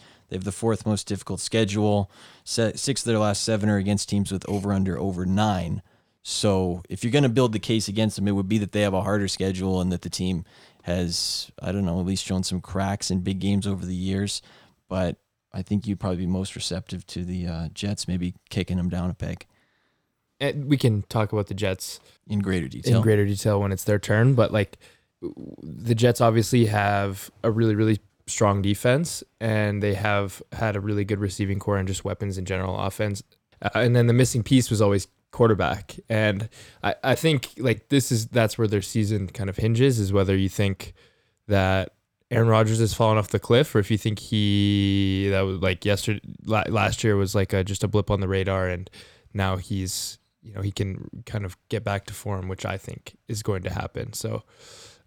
they have the fourth most difficult schedule six of their last seven are against teams with over under over nine so if you're going to build the case against them it would be that they have a harder schedule and that the team has i don't know at least shown some cracks in big games over the years but i think you'd probably be most receptive to the uh, jets maybe kicking them down a peg and we can talk about the jets in greater detail in greater detail when it's their turn but like the jets obviously have a really really Strong defense, and they have had a really good receiving core and just weapons in general offense. Uh, and then the missing piece was always quarterback. And I, I think like this is that's where their season kind of hinges is whether you think that Aaron Rodgers has fallen off the cliff, or if you think he that was like yesterday last year was like a, just a blip on the radar, and now he's you know he can kind of get back to form, which I think is going to happen. So.